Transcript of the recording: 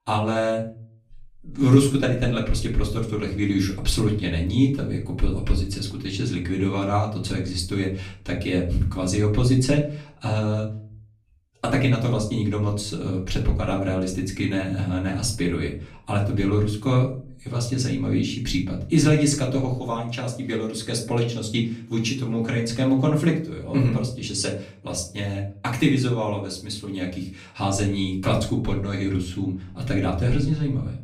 Ale v Rusku tady tenhle prostě prostor v tuhle chvíli už absolutně není, ta jako opozice je skutečně zlikvidovaná, to, co existuje, tak je kvazi opozice. A, taky na to vlastně nikdo moc, předpokládám, realisticky ne, neaspiruje. Ale to Bělorusko je vlastně zajímavější případ. I z hlediska toho chování části běloruské společnosti vůči tomu ukrajinskému konfliktu. jo, mm-hmm. Prostě, že se vlastně aktivizovalo ve smyslu nějakých házení klacku pod nohy Rusům a tak dále. To je hrozně zajímavé.